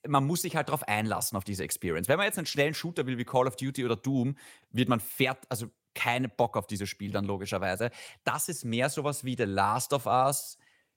Man muss sich halt darauf einlassen, auf diese Experience. Wenn man jetzt einen schnellen Shooter will wie Call of Duty oder Doom, wird man fährt, also keine Bock auf dieses Spiel dann, logischerweise. Das ist mehr sowas wie The Last of Us,